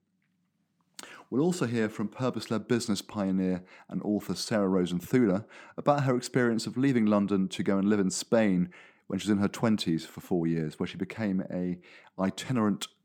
We'll also hear from purpose led business pioneer and author Sarah Rosen about her experience of leaving London to go and live in Spain when she was in her 20s for four years, where she became a itinerant uh,